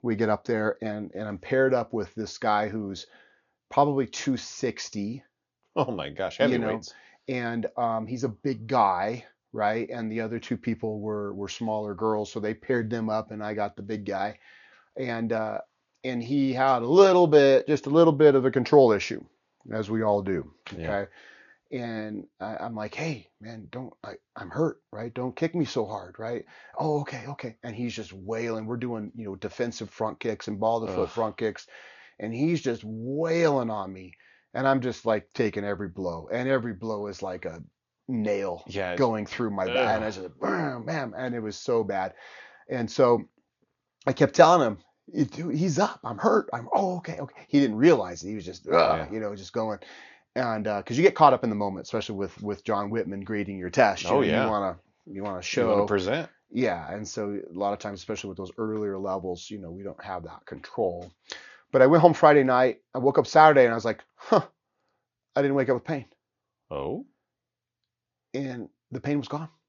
we get up there and, and I'm paired up with this guy who's probably 260. Oh my gosh. Heavy weights. You know, and, um, he's a big guy, right? And the other two people were, were smaller girls. So they paired them up and I got the big guy. And, uh, and he had a little bit, just a little bit of a control issue, as we all do. Okay. Yeah. And I, I'm like, hey, man, don't I, I'm hurt, right? Don't kick me so hard, right? Oh, okay, okay. And he's just wailing. We're doing, you know, defensive front kicks and ball to foot front kicks, and he's just wailing on me, and I'm just like taking every blow, and every blow is like a nail yeah, going through my ugh. back, and I just bam, and it was so bad, and so I kept telling him. Dude, he's up. I'm hurt. I'm oh okay, okay. He didn't realize it. He was just, uh, uh, yeah. you know, just going, and because uh, you get caught up in the moment, especially with, with John Whitman greeting your test. You oh know, yeah. You want to you want to show you wanna present. Yeah, and so a lot of times, especially with those earlier levels, you know, we don't have that control. But I went home Friday night. I woke up Saturday, and I was like, huh, I didn't wake up with pain. Oh. And the pain was gone.